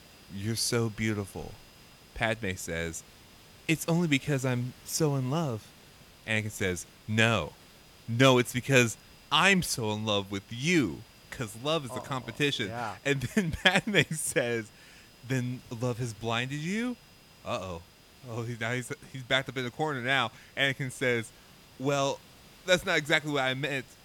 You're so beautiful. Padme says, It's only because I'm so in love. Anakin says, No. No, it's because I'm so in love with you. Cause love is oh, a competition. Yeah. And then Padme says, Then love has blinded you? Uh oh. Oh, he's, now he's he's backed up in the corner. Now Anakin says, "Well, that's not exactly what I meant."